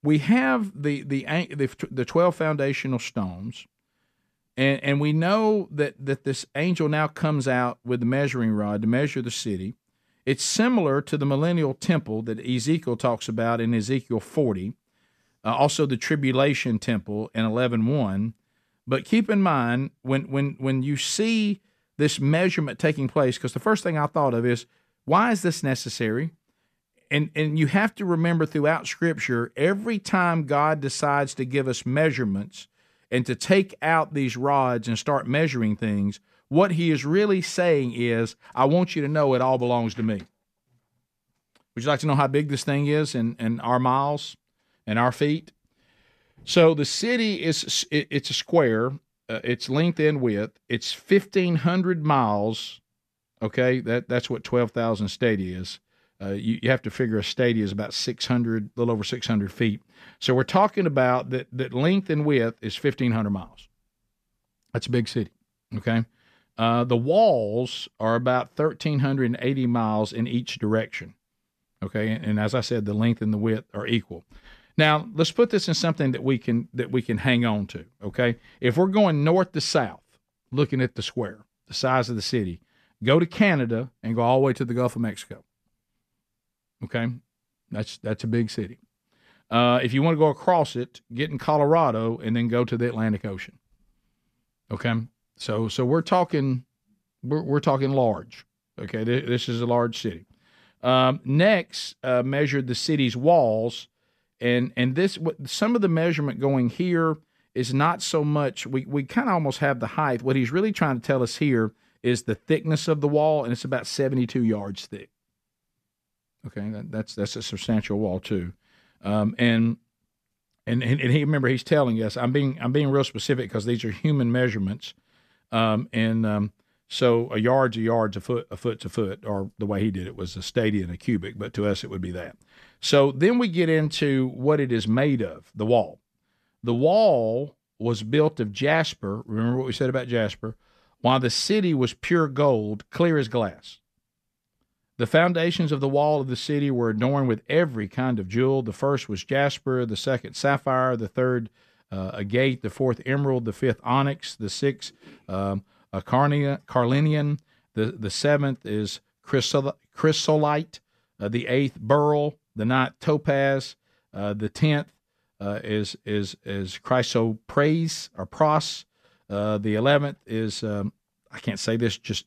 we have the the the twelve foundational stones, and and we know that that this angel now comes out with the measuring rod to measure the city. It's similar to the millennial temple that Ezekiel talks about in Ezekiel forty, uh, also the tribulation temple in eleven one. But keep in mind when when when you see this measurement taking place because the first thing i thought of is why is this necessary and and you have to remember throughout scripture every time god decides to give us measurements and to take out these rods and start measuring things what he is really saying is i want you to know it all belongs to me would you like to know how big this thing is and in, in our miles and our feet so the city is it's a square uh, it's length and width it's 1500 miles okay that that's what 12,000 stadia is uh, you you have to figure a stadia is about 600 a little over 600 feet so we're talking about that that length and width is 1500 miles that's a big city okay uh the walls are about 1380 miles in each direction okay and, and as i said the length and the width are equal now let's put this in something that we can that we can hang on to. Okay, if we're going north to south, looking at the square, the size of the city, go to Canada and go all the way to the Gulf of Mexico. Okay, that's that's a big city. Uh, if you want to go across it, get in Colorado and then go to the Atlantic Ocean. Okay, so so we're talking we're, we're talking large. Okay, this, this is a large city. Um, next, uh, measured the city's walls. And, and this some of the measurement going here is not so much we, we kind of almost have the height what he's really trying to tell us here is the thickness of the wall and it's about 72 yards thick okay that's that's a substantial wall too um, and, and and he remember he's telling us yes, I'm being I'm being real specific because these are human measurements um, and um, so a yards a yards a foot a foot to foot or the way he did it was a stadium a cubic but to us it would be that so then we get into what it is made of, the wall. The wall was built of jasper. Remember what we said about jasper? While the city was pure gold, clear as glass. The foundations of the wall of the city were adorned with every kind of jewel. The first was jasper, the second, sapphire, the third, uh, agate, the fourth, emerald, the fifth, onyx, the sixth, um, acarnia, carlinian, the, the seventh, is chryso- chrysolite, uh, the eighth, beryl. The ninth, topaz. Uh, the tenth uh, is, is, is chrysoprase or Pros. Uh, the eleventh is, um, I can't say this, just